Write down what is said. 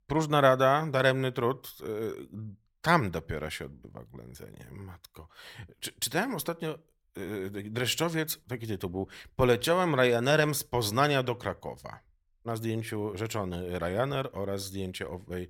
próżna rada, daremny trud, tam dopiero się odbywa ględzenie. Matko. Czytałem ostatnio, Dreszczowiec, taki tytuł był, poleciałem Ryanerem z Poznania do Krakowa. Na zdjęciu rzeczony Ryanair oraz zdjęcie owej